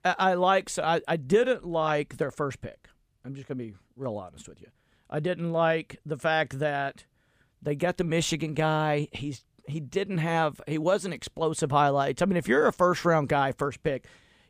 I, I like. I I didn't like their first pick. I'm just gonna be real honest with you. I didn't like the fact that they got the Michigan guy. He's he didn't have he wasn't explosive highlights. I mean, if you're a first round guy, first pick,